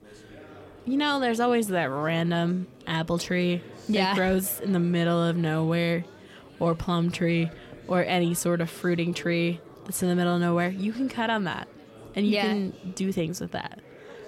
you know, there's always that random apple tree that yeah. grows in the middle of nowhere, or plum tree, or any sort of fruiting tree that's in the middle of nowhere. You can cut on that, and you yeah. can do things with that.